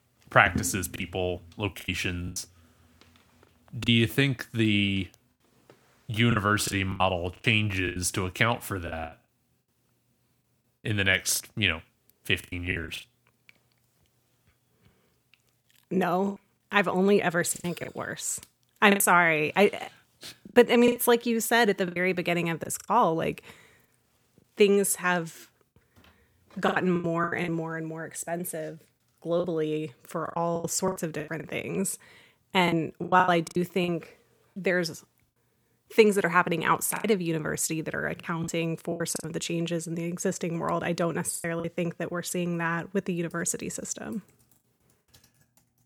practices people locations do you think the university model changes to account for that in the next you know 15 years no, I've only ever seen it get worse. I'm sorry. I but I mean it's like you said at the very beginning of this call like things have gotten more and more and more expensive globally for all sorts of different things. And while I do think there's things that are happening outside of university that are accounting for some of the changes in the existing world, I don't necessarily think that we're seeing that with the university system.